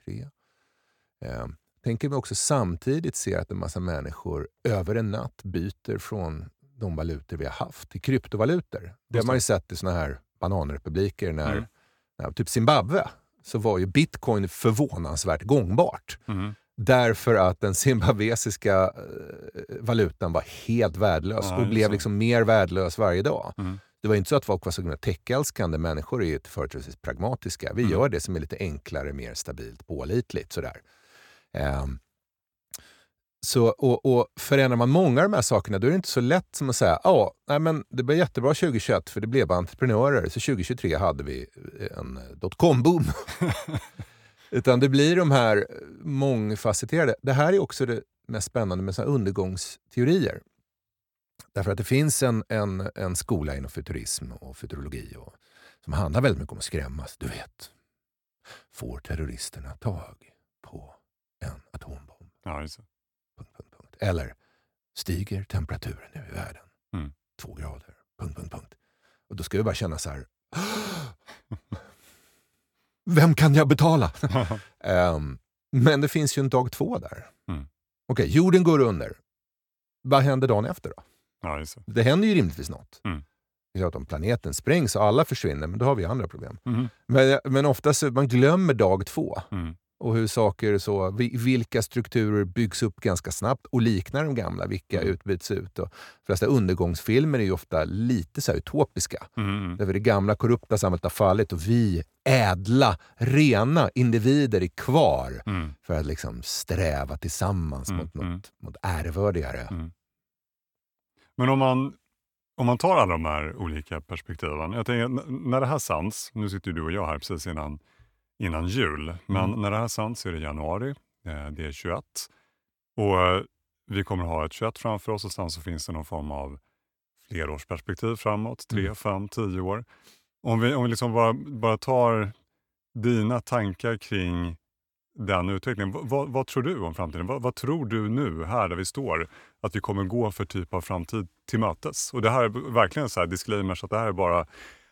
Eh. Tänker vi också samtidigt se att en massa människor över en natt byter från de valutor vi har haft till kryptovalutor. Det har man ju sett i såna här bananrepubliker, när, mm. när, typ Zimbabwe, så var ju bitcoin förvånansvärt gångbart. Mm. Därför att den zimbabwesiska valutan var helt värdelös ja, och blev liksom mer värdelös varje dag. Mm. Det var ju inte så att folk var så tech-älskande. Människor är ju pragmatiska. Vi mm. gör det som är lite enklare, mer stabilt, pålitligt. Sådär. Um, så, och, och förändrar man många av de här sakerna då är det inte så lätt som att säga ah, nej, men det blev jättebra 2021 för det blev bara entreprenörer så 2023 hade vi en dotcom-boom. Utan det blir de här mångfacetterade. Det här är också det mest spännande med såna här undergångsteorier. Därför att det finns en, en, en skola inom futurism och futurologi som handlar väldigt mycket om att skrämmas. Du vet, får terroristerna tag på en atombomb. Ja, punkt, punkt, punkt. Eller, stiger temperaturen nu i världen? Mm. Två grader. Punkt punkt punkt. Och då ska vi bara känna så här. Åh! Vem kan jag betala? um, men det finns ju en dag två där. Mm. Okay, jorden går under. Vad händer dagen efter då? Ja, det, det händer ju rimligtvis något. Mm. Vi att om planeten sprängs och alla försvinner, men då har vi ju andra problem. Mm. Men, men oftast man glömmer man dag två. Mm. Och hur saker, så, vilka strukturer byggs upp ganska snabbt och liknar de gamla. Vilka utbyts ut. De flesta undergångsfilmer är ju ofta lite så här utopiska. Mm, mm. Där det gamla korrupta samhället har fallit och vi ädla, rena individer är kvar mm. för att liksom sträva tillsammans mm, mot mm. något mot ärvördigare mm. Men om man, om man tar alla de här olika perspektiven. jag tänker n- När det här sänds, nu sitter ju du och jag här precis innan innan jul, men mm. när det här är sant så är det januari. Det är 21. Och Vi kommer att ha ett 21 framför oss och sen så finns det någon form av flerårsperspektiv framåt, tre, fem, tio år. Om vi, om vi liksom bara, bara tar dina tankar kring den utvecklingen. Va, va, vad tror du om framtiden? Va, vad tror du nu, här där vi står, att vi kommer gå för typ av framtid till mötes? Och Det här är verkligen så här disclaimer så det här är bara.